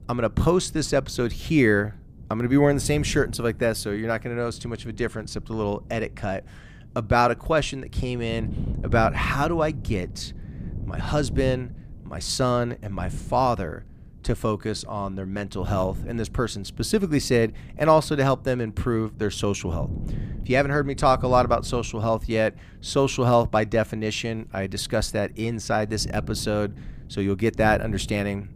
I'm gonna post this episode here. I'm gonna be wearing the same shirt and stuff like that, so you're not gonna notice too much of a difference, except a little edit cut about a question that came in about how do I get my husband, my son, and my father to focus on their mental health? And this person specifically said, and also to help them improve their social health. If you haven't heard me talk a lot about social health yet, social health by definition, I discussed that inside this episode, so you'll get that understanding.